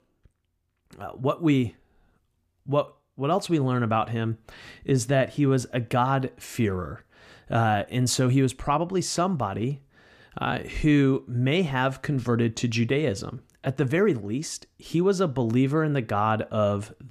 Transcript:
what we what, what else we learn about him is that he was a God fearer, uh, and so he was probably somebody uh, who may have converted to Judaism. At the very least, he was a believer in the God of